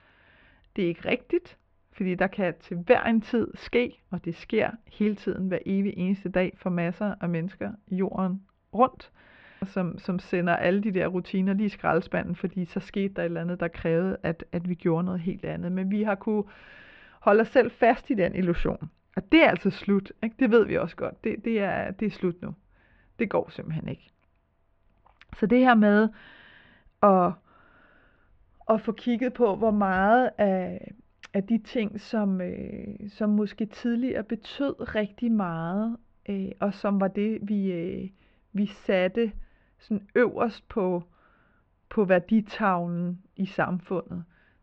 Det er ikke rigtigt. Fordi der kan til hver en tid ske, og det sker hele tiden, hver evig eneste dag for masser af mennesker jorden rundt, som, som sender alle de der rutiner lige i skraldespanden, fordi så skete der et eller andet, der krævede, at, at vi gjorde noget helt andet. Men vi har kunne holde os selv fast i den illusion. Og det er altså slut. Ikke? Det ved vi også godt. Det, det er, det er slut nu. Det går simpelthen ikke. Så det her med at, at få kigget på, hvor meget af af de ting, som, øh, som måske tidligere betød rigtig meget, øh, og som var det, vi, øh, vi satte sådan øverst på på værditavnen i samfundet.